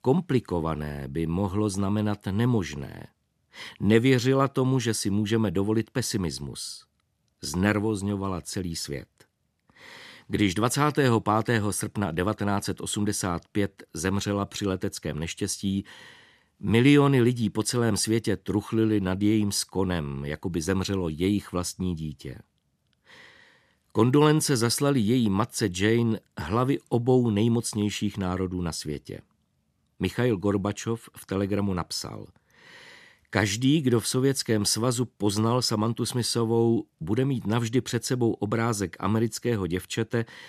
komplikované by mohlo znamenat nemožné. Nevěřila tomu, že si můžeme dovolit pesimismus. Znervozňovala celý svět. Když 25. srpna 1985 zemřela při leteckém neštěstí, miliony lidí po celém světě truchlili nad jejím skonem, jako by zemřelo jejich vlastní dítě. Kondolence zaslali její matce Jane hlavy obou nejmocnějších národů na světě. Michail Gorbačov v Telegramu napsal. Každý, kdo v sovětském svazu poznal Samantu Smithovou, bude mít navždy před sebou obrázek amerického děvčete,